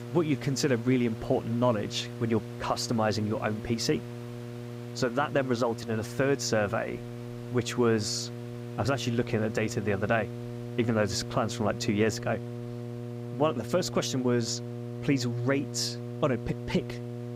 What you'd consider really important knowledge when you're customizing your own PC. So that then resulted in a third survey, which was, I was actually looking at the data the other day, even though this is clients from like two years ago. Well, the first question was, please rate, oh no, p- pick